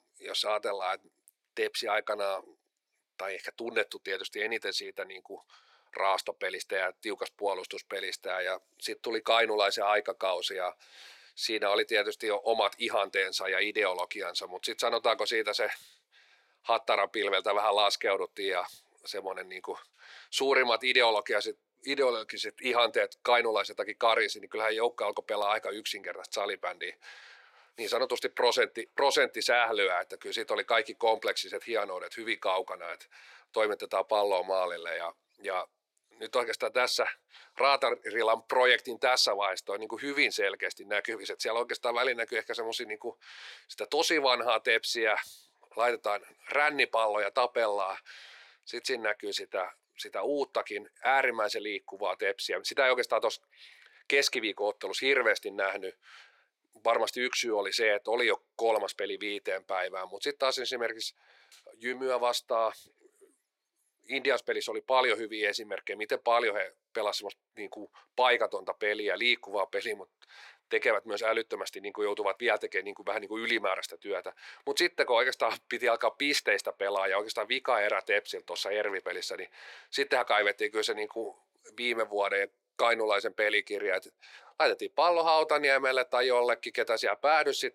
jos ajatellaan, että TEPSI aikana, tai ehkä tunnettu tietysti eniten siitä niin kuin raastopelistä ja tiukasta puolustuspelistä, ja sitten tuli kainulaisia aikakausia, ja siinä oli tietysti jo omat ihanteensa ja ideologiansa, mutta sitten sanotaanko siitä se Hattaran pilveltä vähän laskeuduttiin, ja semmoinen niin kuin suurimmat ideologiat ideologiset ihanteet kainulaisetakin karisi, niin kyllähän joukka alkoi pelaa aika yksinkertaista salibändiä. Niin sanotusti prosentti, prosenttisählyä, että kyllä siitä oli kaikki kompleksiset hienoudet hyvin kaukana, että toimitetaan palloa maalille. Ja, ja nyt oikeastaan tässä Raatarilan projektin tässä vaiheessa on niin kuin hyvin selkeästi näkyvissä. Että siellä oikeastaan väliin näkyy ehkä semmoisia niin sitä tosi vanhaa tepsiä, laitetaan rännipalloja tapellaan, sitten siinä näkyy sitä sitä uuttakin äärimmäisen liikkuvaa tepsiä. Sitä ei oikeastaan tuossa hirveästi nähnyt. Varmasti yksi syy oli se, että oli jo kolmas peli viiteen päivään, mutta sitten taas esimerkiksi jymyä vastaan. pelissä oli paljon hyviä esimerkkejä, miten paljon he pelasivat niinku paikatonta peliä, liikkuvaa peliä, mutta Tekevät myös älyttömästi, niin kuin joutuvat vielä tekemään niin vähän niin kuin ylimääräistä työtä. Mutta sitten kun oikeastaan piti alkaa pisteistä pelaa ja oikeastaan vikaerä Tepsil tuossa Jervipelissä niin sittenhän kaivettiin kyllä se niin kuin viime vuoden kainulaisen pelikirja. Et laitettiin pallo Hautaniemeelle tai jollekin, ketä siellä päädyi,